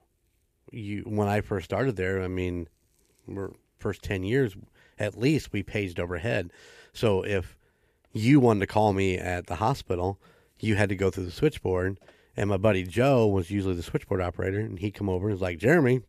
you, when I first started there, I mean, we're first ten years, at least, we paged overhead. So if you wanted to call me at the hospital, you had to go through the switchboard. And my buddy Joe was usually the switchboard operator, and he'd come over and was like, "Jeremy,